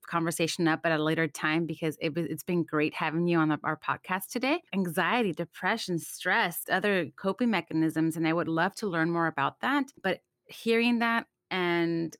conversation up at a later time because it, it's been great having you on our podcast today. Anxiety, depression, stress, other coping mechanisms. And I would love to learn more about that, but hearing that, and